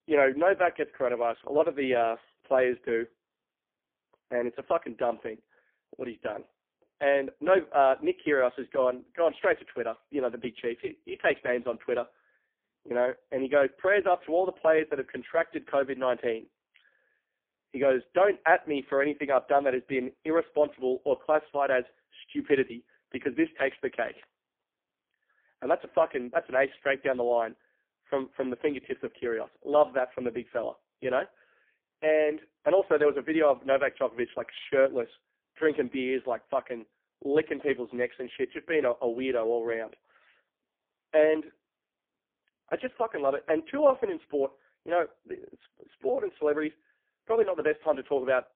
you know, Novak gets coronavirus. A lot of the uh, players do, and it's a fucking dumb thing, what he's done. And no, uh, Nick Kyrgios has gone gone straight to Twitter. You know, the big chief. He, he takes names on Twitter. You know, and he goes prayers up to all the players that have contracted COVID nineteen he goes don't at me for anything i've done that has been irresponsible or classified as stupidity because this takes the cake and that's a fucking that's an ace straight down the line from from the fingertips of Kyrgios. love that from the big fella you know and and also there was a video of novak djokovic like shirtless drinking beers like fucking licking people's necks and shit just being a, a weirdo all around. and i just fucking love it and too often in sport you know th- sport and celebrities probably not the best time to talk about